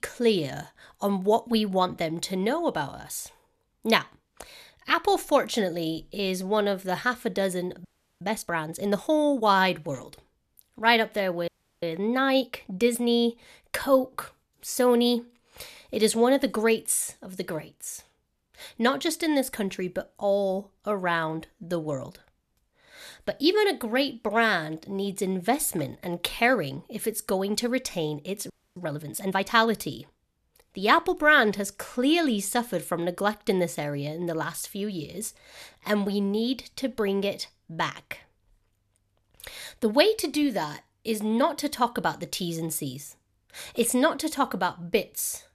clear on what we want them to know about us. Now, Apple, fortunately, is one of the half a dozen best brands in the whole wide world. Right up there with Nike, Disney, Coke, Sony. It is one of the greats of the greats, not just in this country, but all around the world. But even a great brand needs investment and caring if it's going to retain its relevance and vitality. The Apple brand has clearly suffered from neglect in this area in the last few years, and we need to bring it back. The way to do that is not to talk about the T's and C's, it's not to talk about bits.